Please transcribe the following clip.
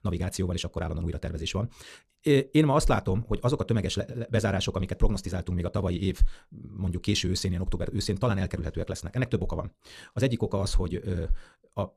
navigációval, és akkor állandóan újra tervezés van. Én ma azt látom, hogy azok a tömeges le- le- bezárások, amiket prognosztizáltunk még a tavalyi év, mondjuk késő őszén, ilyen október őszén, talán elkerülhetőek lesznek. Ennek több oka van. Az egyik oka az, hogy ö- a